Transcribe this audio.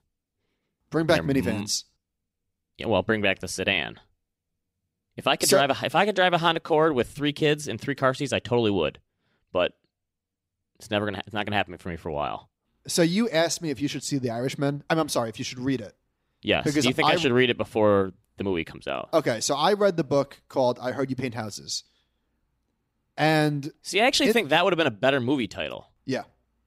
Bring and back minivans. M- yeah, well, bring back the sedan. If I could so, drive a if I could drive a Honda Accord with three kids and three car seats, I totally would. But it's never gonna ha- it's not gonna happen for me for a while. So you asked me if you should see The Irishman. I mean, I'm sorry, if you should read it. Yes. Because do you think I, I should read it before the movie comes out? Okay, so I read the book called "I Heard You Paint Houses," and see. I actually it, think that would have been a better movie title. Yeah,